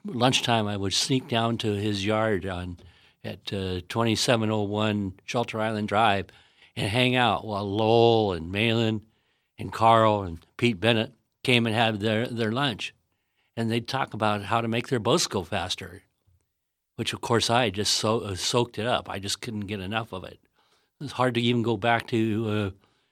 lunchtime, I would sneak down to his yard on, at uh, 2701 Shelter Island Drive and hang out while Lowell and Malin and Carl and Pete Bennett came and had their, their lunch. And they'd talk about how to make their boats go faster, which of course I just so, uh, soaked it up. I just couldn't get enough of it. It was hard to even go back to uh,